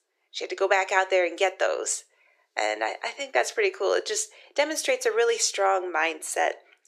She had to go back out there and get those. And I, I think that's pretty cool. It just demonstrates a really strong mindset